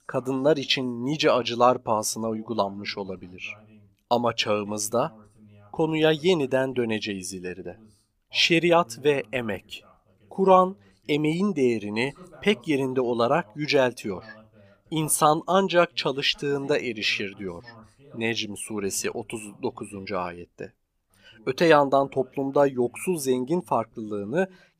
kadınlar için nice acılar pahasına uygulanmış olabilir. Ama çağımızda konuya yeniden döneceğiz ileride. Şeriat ve emek Kur'an, emeğin değerini pek yerinde olarak yüceltiyor. İnsan ancak çalıştığında erişir diyor. Necm suresi 39. ayette. Öte yandan toplumda yoksul zengin farklılığını